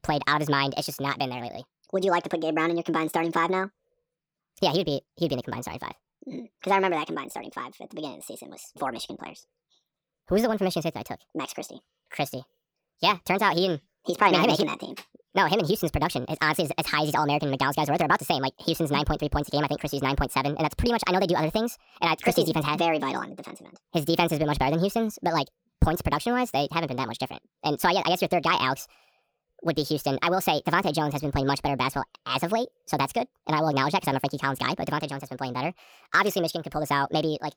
played out of his mind. It's just not been there lately. Would you like to put Gabe Brown in your combined starting five now? Yeah, he would be. He would be in the combined starting five. Because mm. I remember that combined starting five at the beginning of the season was four Michigan players. Who was the one from Michigan State that I took? Max Christie. Christie. Yeah. Turns out he and he's probably I mean, not making he, that team. No, him and Houston's production is honestly as, as high as these All American McDonald's guys were. They're about the same. Like Houston's nine point three points a game. I think Christie's nine point seven, and that's pretty much. I know they do other things, and I, Christie's, Christie's defense had very vital on the defensive end. His defense has been much better than Houston's, but like points production wise, they haven't been that much different. And so, I yeah, I guess your third guy, Alex, would be Houston. I will say Devonte Jones has been playing much better basketball as of late, so that's good and I will acknowledge that cuz I'm a Frankie Collins guy, but DeVonte Jones has been playing better. Obviously Michigan could pull this out. Maybe like